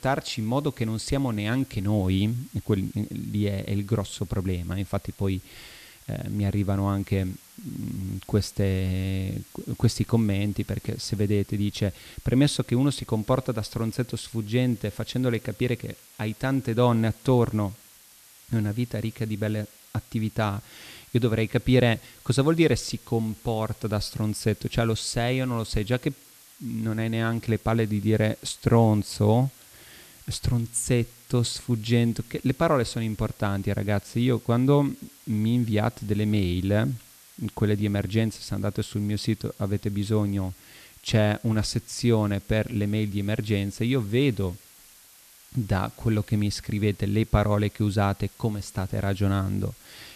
in modo che non siamo neanche noi e quel, lì è, è il grosso problema. Infatti, poi eh, mi arrivano anche mh, queste, questi commenti. Perché se vedete, dice premesso che uno si comporta da stronzetto sfuggente, facendole capire che hai tante donne attorno e una vita ricca di belle attività, io dovrei capire cosa vuol dire si comporta da stronzetto, cioè lo sei o non lo sei già che non hai neanche le palle di dire stronzo, stronzetto, sfuggente. Che... Le parole sono importanti, ragazzi. Io quando mi inviate delle mail, quelle di emergenza, se andate sul mio sito avete bisogno, c'è una sezione per le mail di emergenza, io vedo da quello che mi scrivete, le parole che usate, come state ragionando.